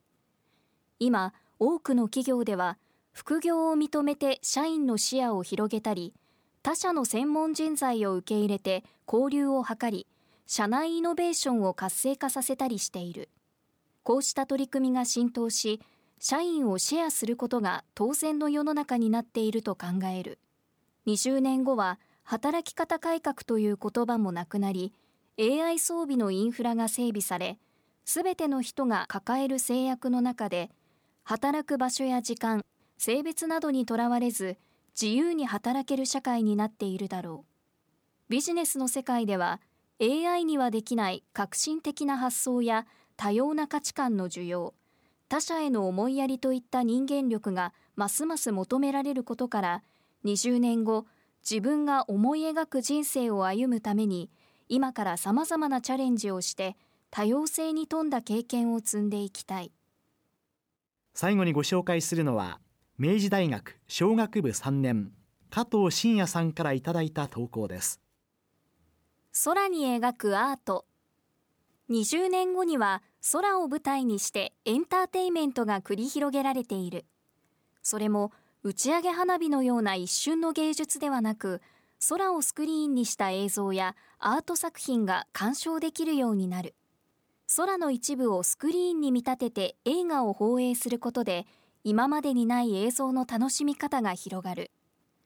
今、多くの企業では副業を認めて社員の視野を広げたり他社の専門人材を受け入れて交流を図り社内イノベーションを活性化させたりしているこうした取り組みが浸透し社員をシェアすることが当然の世の中になっていると考える。20年後は働き方改革という言葉もなくなり、AI 装備のインフラが整備され、すべての人が抱える制約の中で、働く場所や時間、性別などにとらわれず、自由に働ける社会になっているだろう。ビジネスの世界では、AI にはできない革新的な発想や、多様な価値観の需要、他者への思いやりといった人間力がますます求められることから、20年後、自分が思い描く人生を歩むために今から様々なチャレンジをして多様性に富んだ経験を積んでいきたい最後にご紹介するのは明治大学商学部3年加藤信也さんからいただいた投稿です空に描くアート20年後には空を舞台にしてエンターテイメントが繰り広げられているそれも打ち上げ花火のような一瞬の芸術ではなく、空をスクリーンにした映像やアート作品が鑑賞できるようになる、空の一部をスクリーンに見立てて映画を放映することで、今までにない映像の楽しみ方が広がる